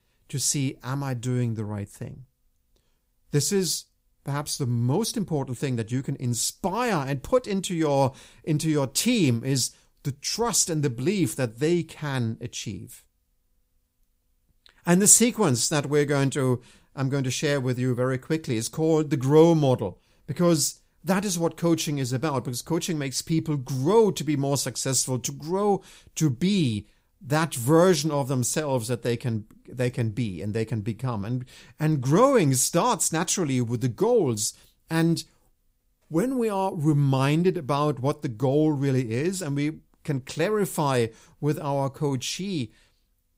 to see am i doing the right thing this is perhaps the most important thing that you can inspire and put into your into your team is the trust and the belief that they can achieve and the sequence that we're going to I'm going to share with you very quickly is called the Grow Model because that is what coaching is about. Because coaching makes people grow to be more successful, to grow to be that version of themselves that they can, they can be and they can become. And, and growing starts naturally with the goals. And when we are reminded about what the goal really is, and we can clarify with our coachee